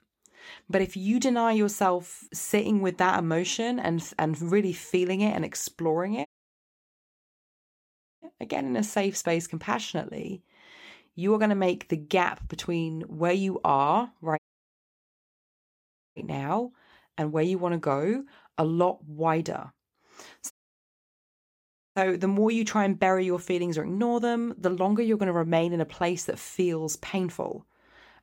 but if you deny yourself sitting with that emotion and and really feeling it and exploring it again in a safe space compassionately you're going to make the gap between where you are right now and where you want to go a lot wider. So, the more you try and bury your feelings or ignore them, the longer you're gonna remain in a place that feels painful.